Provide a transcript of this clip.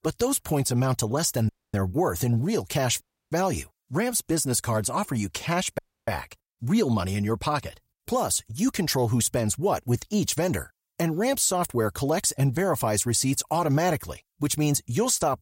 but those points amount to less than their worth in real cash value ramp's business cards offer you cash back Real money in your pocket. Plus, you control who spends what with each vendor. And RAMP software collects and verifies receipts automatically, which means you'll stop